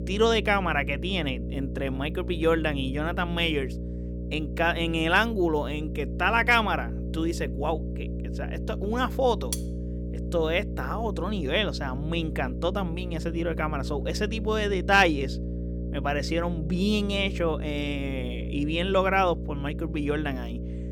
tiro de cámara que tiene entre Michael B. Jordan y Jonathan Meyers, en, ca- en el ángulo en que está la cámara, tú dices, wow, que o sea, esto es una foto. Esto está a otro nivel. O sea, me encantó también ese tiro de cámara. So, ese tipo de detalles. Me parecieron bien hechos eh, y bien logrados por Michael B. Jordan ahí.